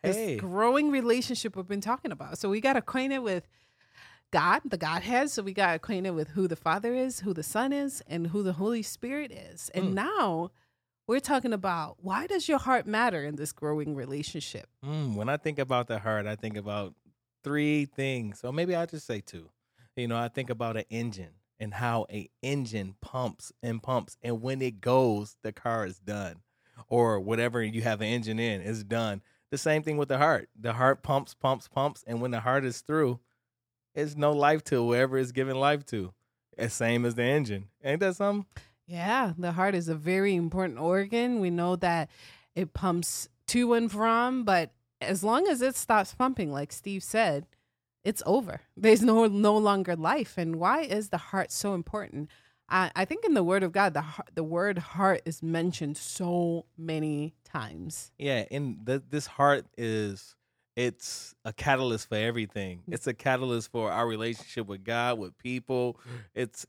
Hey. This growing relationship we've been talking about. So we got acquainted with God, the Godhead. So we got acquainted with who the Father is, who the Son is, and who the Holy Spirit is. And mm. now we're talking about why does your heart matter in this growing relationship? Mm, when I think about the heart, I think about three things. Or so maybe I'll just say two. You know, I think about an engine. And how a engine pumps and pumps, and when it goes, the car is done, or whatever you have an engine in, is done. The same thing with the heart. The heart pumps, pumps, pumps, and when the heart is through, it's no life to whoever it's giving life to. As same as the engine, ain't that something? Yeah, the heart is a very important organ. We know that it pumps to and from, but as long as it stops pumping, like Steve said. It's over. There's no no longer life, and why is the heart so important? I, I think in the Word of God, the the word heart is mentioned so many times. Yeah, and the, this heart is it's a catalyst for everything. It's a catalyst for our relationship with God, with people. It's